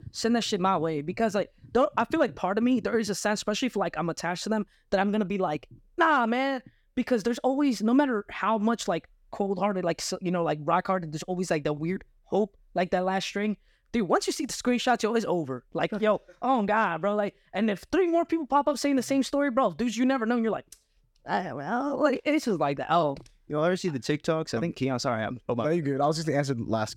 send that shit my way because, like, don't, I feel like part of me, there is a sense, especially if like I'm attached to them, that I'm gonna be like, nah, man, because there's always, no matter how much like cold hearted, like, you know, like rock hearted, there's always like that weird hope, like that last string, dude. Once you see the screenshots, yo, it's over. Like, yo, oh, God, bro, like, and if three more people pop up saying the same story, bro, dudes, you never know, and you're like well like it's just like that. Oh, you'll know, ever see the TikToks? I think Keon. sorry, I'm oh not. you good. I was just to answer the